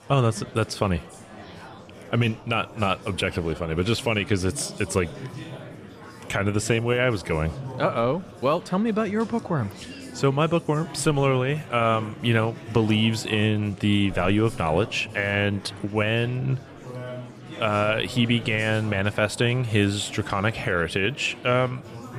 Oh, that's, that's funny. I mean, not, not objectively funny, but just funny. Cause it's, it's like, kind of the same way I was going. Uh-oh. Well, tell me about your bookworm. So my bookworm similarly um you know believes in the value of knowledge and when uh he began manifesting his draconic heritage, um